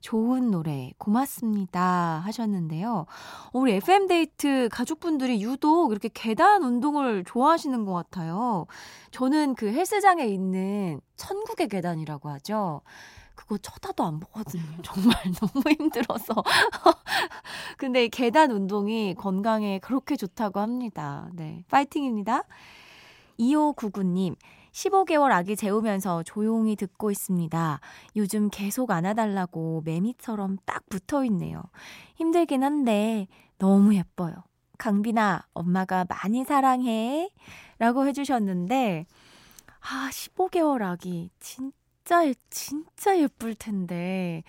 좋은 노래 고맙습니다 하셨는데요. 우리 FM데이트 가족분들이 유독 이렇게 계단 운동을 좋아하시는 것 같아요. 저는 그 헬스장에 있는 천국의 계단이라고 하죠. 그거 쳐다도 안 보거든요. 정말 너무 힘들어서. 근데 계단 운동이 건강에 그렇게 좋다고 합니다. 네. 파이팅입니다. 2599님, 15개월 아기 재우면서 조용히 듣고 있습니다. 요즘 계속 안아달라고 매미처럼 딱 붙어 있네요. 힘들긴 한데, 너무 예뻐요. 강빈아, 엄마가 많이 사랑해. 라고 해주셨는데, 아, 15개월 아기, 진 진짜, 진짜 예쁠 텐데.